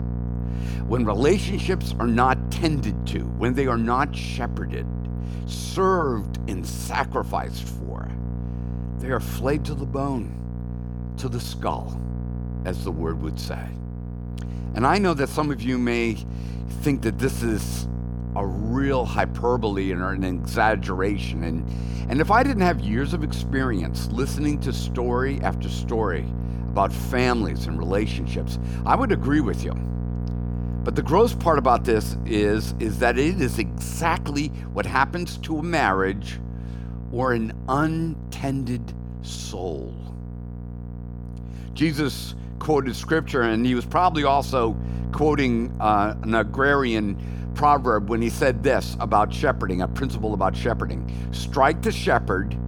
When relationships are not tended to, when they are not shepherded. Served and sacrificed for. They are flayed to the bone, to the skull, as the word would say. And I know that some of you may think that this is a real hyperbole and an exaggeration. And, and if I didn't have years of experience listening to story after story about families and relationships, I would agree with you. But the gross part about this is, is that it is exactly what happens to a marriage or an untended soul. Jesus quoted scripture, and he was probably also quoting uh, an agrarian proverb when he said this about shepherding, a principle about shepherding strike the shepherd,